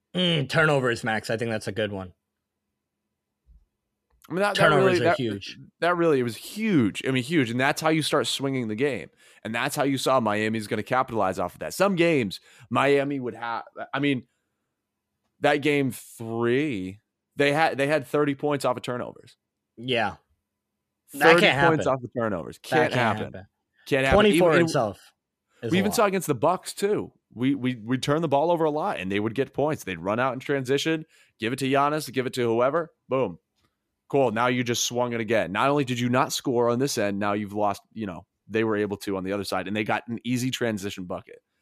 mm, turnovers max, I think that's a good one. I mean that, that really, that, huge. that really, it was huge. I mean, huge, and that's how you start swinging the game, and that's how you saw miami's going to capitalize off of that. Some games, Miami would have. I mean, that game three, they had they had thirty points off of turnovers. Yeah, thirty that can't points happen. off of turnovers can't, can't happen. happen. Can't Twenty four itself. We even saw against the Bucks too. We we we turn the ball over a lot, and they would get points. They'd run out in transition, give it to Giannis, give it to whoever. Boom. Cool. Now you just swung it again. Not only did you not score on this end, now you've lost, you know, they were able to on the other side and they got an easy transition bucket.